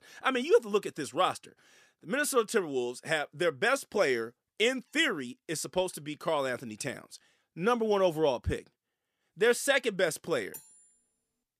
I mean, you have to look at this roster. The Minnesota Timberwolves have their best player in theory is supposed to be Carl Anthony Towns, number one overall pick. Their second best player,